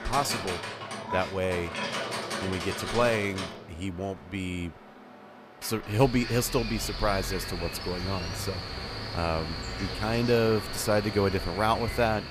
possible. That way, when we get to playing, he won't be so he'll be he'll still be surprised as to what's going on. So um, we kind of decided to go a different route with that,